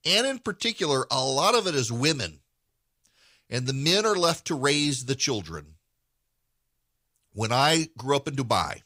And in particular, a lot of it is women. And the men are left to raise the children. When I grew up in Dubai,